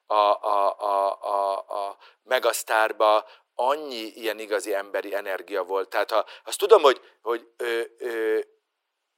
a, a, a, a, a megasztárba annyi ilyen igazi emberi energia volt. Tehát a, azt tudom, hogy, hogy ö, ö,